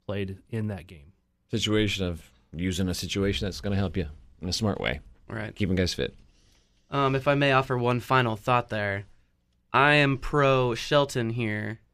played in that game. Situation of using a situation that's going to help you in a smart way. All right. Keeping guys fit. Um if I may offer one final thought there, I am pro Shelton here